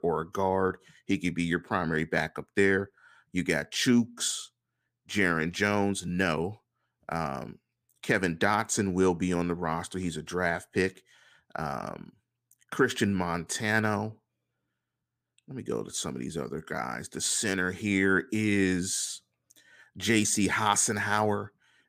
or a guard he could be your primary backup there you got Chooks Jaron Jones no um, Kevin Dotson will be on the roster he's a draft pick um, Christian Montano let me go to some of these other guys the center here is JC Hassenhauer